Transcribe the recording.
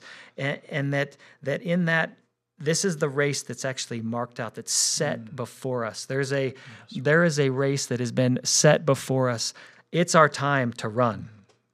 and, and that that in that. This is the race that's actually marked out that's set mm-hmm. before us. There's a yes. there is a race that has been set before us. It's our time to run.